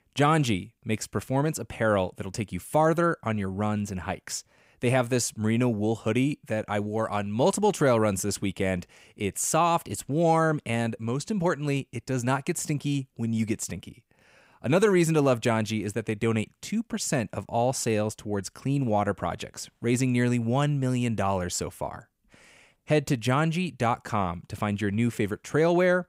Janji makes performance apparel that'll take you farther on your runs and hikes they have this merino wool hoodie that i wore on multiple trail runs this weekend it's soft it's warm and most importantly it does not get stinky when you get stinky another reason to love jonji is that they donate 2% of all sales towards clean water projects raising nearly $1 million so far head to jonji.com to find your new favorite trail wear